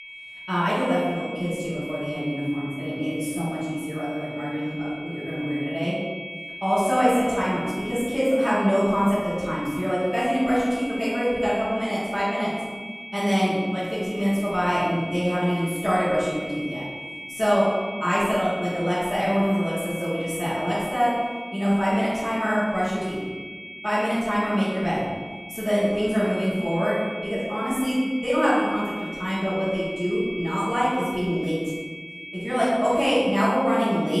Uh, I did that for the kids too before they had uniforms and it made it so much easier rather than arguing about what you're gonna wear today. Also I set timers because kids have no concept of time. So you're like, you guys need to brush your teeth, okay? Hurry up, you got a couple minutes, five minutes. And then like fifteen minutes go by and they haven't even started brushing their teeth yet. So I said like Alexa, everyone has Alexa, so we just said Alexa, you know, five minute timer, brush your teeth. Five minute timer, make your bed. So then things are moving forward because honestly they don't have any concept of time. But what they do not like is being late. If you're like, okay, now we're running